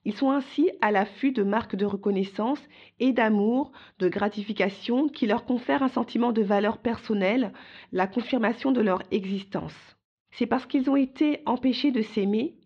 Ils sont ainsi à l'affût de marques de reconnaissance et d'amour, de gratification qui leur confèrent un sentiment de valeur personnelle, la confirmation de leur existence. C'est parce qu'ils ont été empêchés de s'aimer